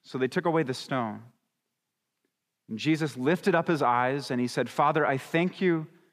So they took away the stone. And Jesus lifted up his eyes and he said, Father, I thank you